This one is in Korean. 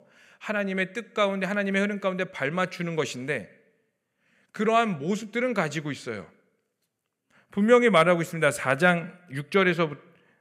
하나님의 뜻 가운데, 하나님의 흐름 가운데 발맞추는 것인데, 그러한 모습들은 가지고 있어요. 분명히 말하고 있습니다. 4장, 6절에서